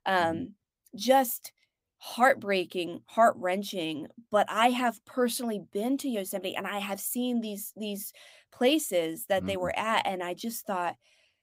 mm-hmm. Just heartbreaking heart wrenching but i have personally been to yosemite and i have seen these these places that mm-hmm. they were at and i just thought